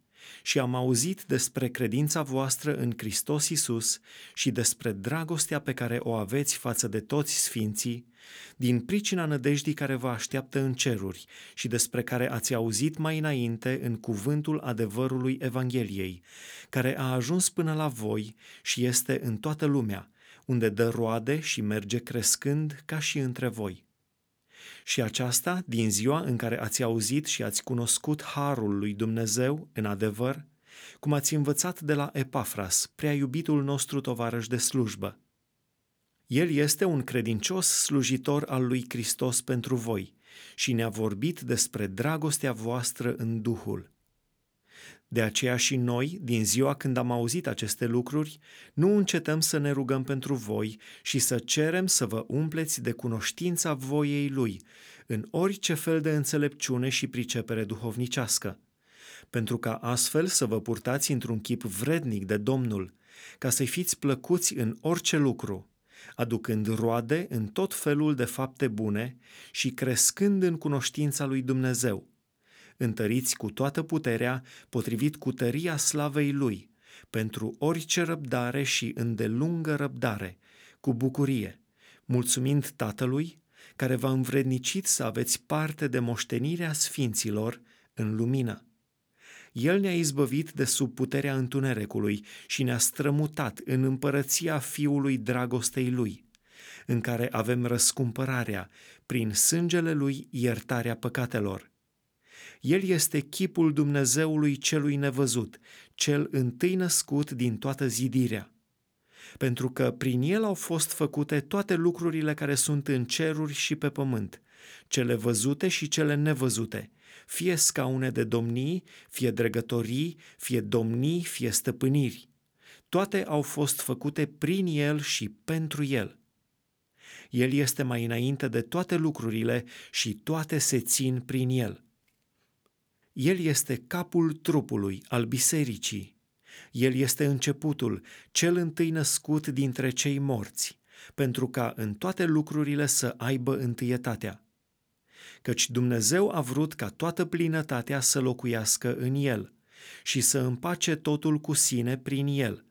și am auzit despre credința voastră în Hristos Isus și despre dragostea pe care o aveți față de toți sfinții, din pricina nădejdii care vă așteaptă în ceruri și despre care ați auzit mai înainte în cuvântul adevărului Evangheliei, care a ajuns până la voi și este în toată lumea, unde dă roade și merge crescând ca și între voi. Și aceasta, din ziua în care ați auzit și ați cunoscut harul lui Dumnezeu, în adevăr, cum ați învățat de la Epafras, prea iubitul nostru tovarăș de slujbă. El este un credincios slujitor al lui Hristos pentru voi, și ne-a vorbit despre dragostea voastră în Duhul. De aceea, și noi, din ziua când am auzit aceste lucruri, nu încetăm să ne rugăm pentru voi și să cerem să vă umpleți de cunoștința voiei lui, în orice fel de înțelepciune și pricepere duhovnicească, pentru ca astfel să vă purtați într-un chip vrednic de Domnul, ca să-i fiți plăcuți în orice lucru, aducând roade în tot felul de fapte bune și crescând în cunoștința lui Dumnezeu întăriți cu toată puterea, potrivit cu tăria slavei lui, pentru orice răbdare și îndelungă răbdare, cu bucurie, mulțumind Tatălui, care v-a învrednicit să aveți parte de moștenirea Sfinților în lumină. El ne-a izbăvit de sub puterea întunerecului și ne-a strămutat în împărăția Fiului dragostei lui, în care avem răscumpărarea, prin sângele lui, iertarea păcatelor. El este chipul Dumnezeului celui nevăzut, cel întâi născut din toată zidirea. Pentru că prin el au fost făcute toate lucrurile care sunt în ceruri și pe pământ, cele văzute și cele nevăzute, fie scaune de domnii, fie dregătorii, fie domnii, fie stăpâniri. Toate au fost făcute prin el și pentru el. El este mai înainte de toate lucrurile și toate se țin prin el. El este capul trupului al Bisericii. El este începutul, cel întâi născut dintre cei morți, pentru ca în toate lucrurile să aibă întâietatea. Căci Dumnezeu a vrut ca toată plinătatea să locuiască în El și să împace totul cu Sine prin El,